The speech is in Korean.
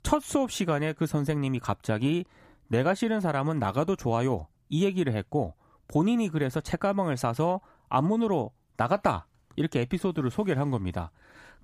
첫 수업 시간에 그 선생님이 갑자기 내가 싫은 사람은 나가도 좋아요 이 얘기를 했고 본인이 그래서 책가방을 싸서 앞문으로 나갔다 이렇게 에피소드를 소개를 한 겁니다